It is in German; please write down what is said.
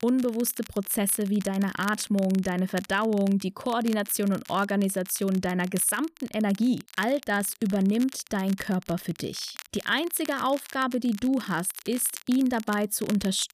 Unbewusste Prozesse wie deine Atmung, deine Verdauung, die Koordination und Organisation deiner gesamten Energie, all das übernimmt dein Körper für dich. Die einzige Aufgabe, die du hast, ist, ihn dabei zu